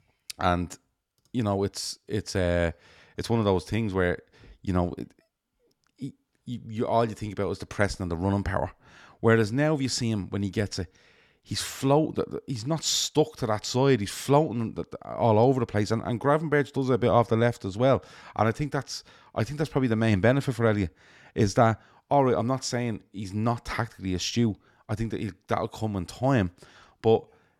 and you know it's it's a uh, it's one of those things where you know it, you, you all you think about is the pressing and the running power. Whereas now, if you see him when he gets it. He's float. He's not stuck to that side. He's floating all over the place. And and Gravenberg does it a bit off the left as well. And I think that's. I think that's probably the main benefit for Elliot, is that. All right. I'm not saying he's not tactically astute. I think that he'll, that'll come in time. But